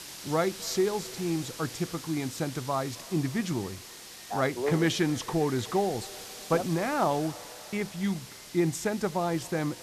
right, sales teams are typically incentivized individually, Absolutely. right? Commissions, quotas, goals. But yep. now, if you incentivize them